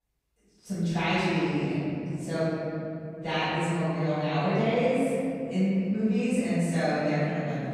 some tragedy and so that is more real nowadays in movies and so they're kind of one of the